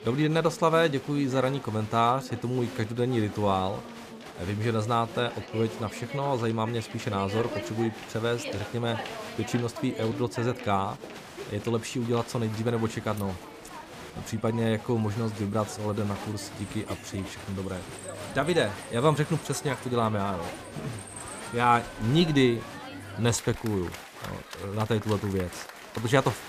Dobrý den, Nedoslavé, děkuji za ranní komentář. Je to můj každodenní rituál. Vím, že neznáte odpověď na všechno, zajímá mě spíše názor. Potřebuji převést, řekněme, větší množství eur do CZK. Je to lepší udělat co nejdříve nebo čekat? No, případně, jako možnost vybrat s Oledem na kurz? Díky a přijít všechno dobré. Davide, já vám řeknu přesně, jak to dělám já. Jo. Já nikdy nespekuluju na tuhle věc, protože já to